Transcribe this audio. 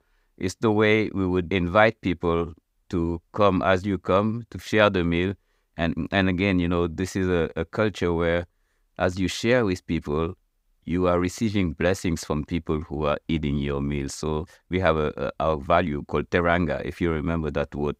it's the way we would invite people to come as you come to share the meal and and again you know this is a, a culture where as you share with people you are receiving blessings from people who are eating your meal so we have a, a our value called teranga if you remember that word